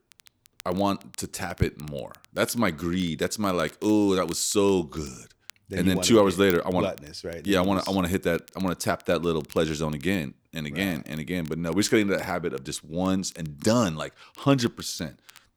I want to tap it more. That's my greed. That's my like, oh that was so good. Then and then two hours later, I want right? to, yeah, just... I want I want to hit that, I want to tap that little pleasure zone again and again right. and again. But no, we're just getting into the habit of just once and done, like hundred percent,